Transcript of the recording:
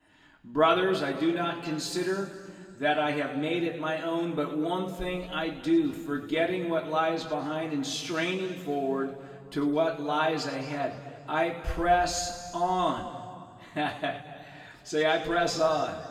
Brothers, I do not consider that I have made it my own, but one thing I do, forgetting what lies behind and straining forward to what lies ahead. I press on. On. Say, I press on.